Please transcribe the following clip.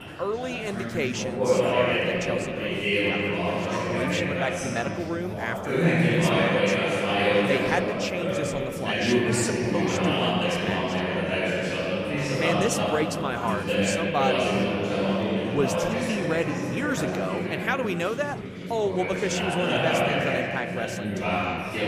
Early indications are that Chelsea Green got hurt. I believe she went back to the medical room after this match. They had to change this on the fly. She was supposed to win this match, Jeremy. Man, this breaks my heart for somebody who was TV ready years ago. And how do we know that? Oh, well, because she was one of the best things on Impact Wrestling TV